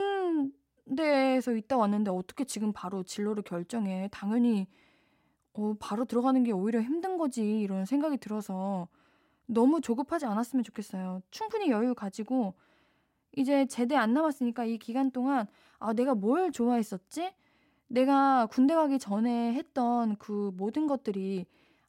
있다 왔는데 어떻게 지금 바로 진로를 결정해 당연히 어, 바로 들어가는 게 오히려 힘든 거지 이런 생각이 들어서 너무 조급하지 않았으면 좋겠어요 충분히 여유 가지고 이제 제대 안 남았으니까 이 기간 동안 아 내가 뭘 좋아했었지 내가 군대 가기 전에 했던 그 모든 것들이